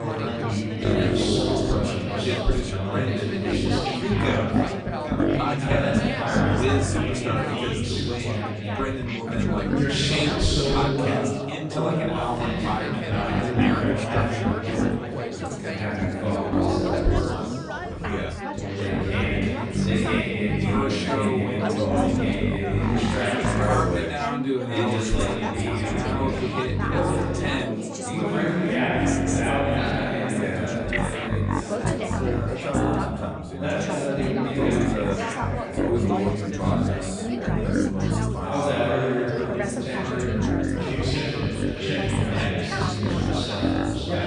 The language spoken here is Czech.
a, a vlastně je to jako krásně propojený potom i s tou hlavou. Takže, takže to je vlastně to, co teďka já nevím, posledního půl roku uh, hodně řeším, že vlastně uh, řeším jak ty finance, tak ale řeším tam i tu, i tu hlavu. Dělal jsem si vlastně výcvik NLP.